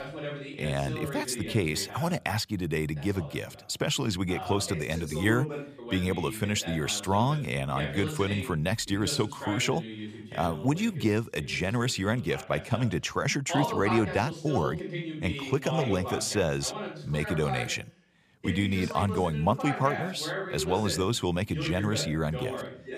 and if that's the case i want to ask you today to give a gift especially as we get close to the end of the year being able to finish the year strong and on good footing for next year is so crucial uh, would you give a generous year end gift by coming to treasuretruthradio.org and click on the link that says make a donation we do need ongoing monthly partners as well as those who will make a generous year end gift